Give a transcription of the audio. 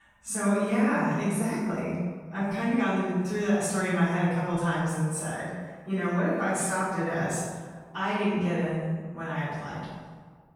So yeah, exactly. I've kind of gone through that story in my head a couple times and said, you know, what if I stopped it as I didn't get in when I applied,